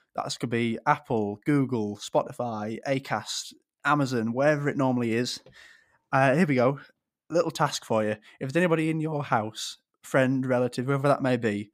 that's could be apple, google, spotify, acast, amazon, wherever it normally is. Uh, here we go. A little task for you. if there's anybody in your house, friend, relative, whoever that may be,